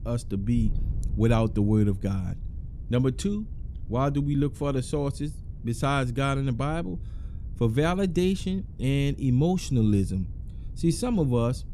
us to be without the Word of God. Number two, why do we look for other sources besides God and the Bible? For validation and emotionalism. See, some of us,